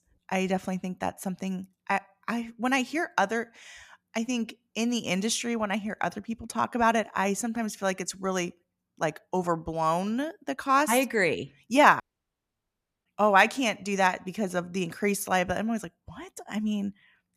I definitely think that's something. I, I when I hear other, I think in the industry when I hear other people talk about it, I sometimes feel like it's really like overblown the cost. I agree. Yeah. oh, I can't do that because of the increased liability. I'm always like, what? I mean,